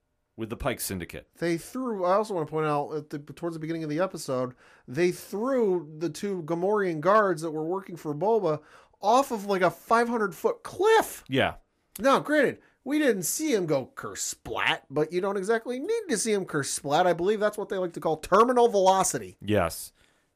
with the Pike Syndicate. They threw, I also want to point out, at the, towards the beginning of the episode, they threw the two Gamorrean guards that were working for Boba off of like a 500 foot cliff. Yeah. Now, granted, we didn't see him go curse splat, but you don't exactly need to see him curse splat. I believe that's what they like to call terminal velocity. Yes.